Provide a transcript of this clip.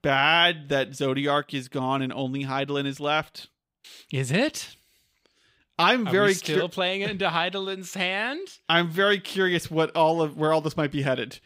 bad that Zodiac is gone and only Heidlin is left? Is it? I'm are very we still cu- playing into Heidelin's hand. I'm very curious what all of where all this might be headed.